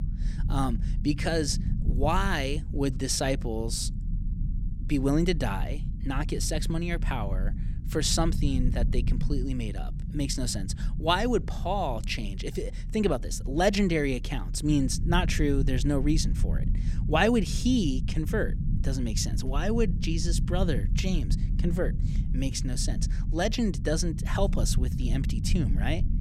Um, because why would disciples be willing to die, not get sex, money, or power for something that they completely made up? It makes no sense. Why would Paul change? If it, think about this, legendary accounts means not true. There's no reason for it. Why would he convert? It doesn't make sense. Why would Jesus' brother James convert? It makes no sense. Legend doesn't help us with the empty tomb, right?